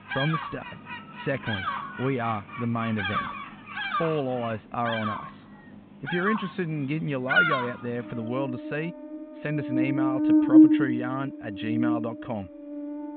From the start. Secondly, we are the main event. All eyes are on us. If you're interested in getting your logo out there for the world to see, send us an email to propertrueyarn at gmail.com.